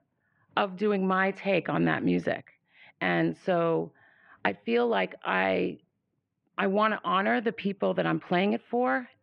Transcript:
of doing my take on that music. And so I feel like I I want to honor the people that I'm playing it for,